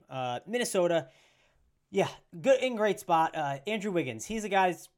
uh, Minnesota. Yeah, good in great spot. Uh, Andrew Wiggins. He's a guy.